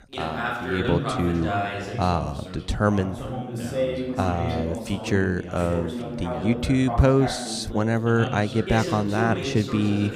uh, I'll be able to uh, determine uh, the future of the YouTube posts whenever I get back on that, it should be